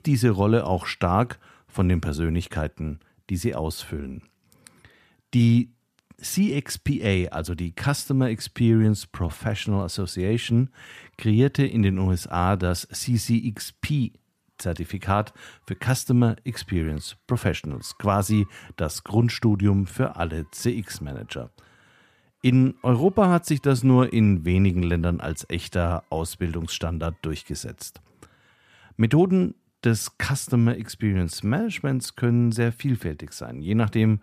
diese Rolle auch stark von den Persönlichkeiten, die sie ausfüllen. Die CXPA, also die Customer Experience Professional Association, kreierte in den USA das CCXP-Zertifikat für Customer Experience Professionals, quasi das Grundstudium für alle CX-Manager. In Europa hat sich das nur in wenigen Ländern als echter Ausbildungsstandard durchgesetzt. Methoden des Customer Experience Managements können sehr vielfältig sein, je nachdem,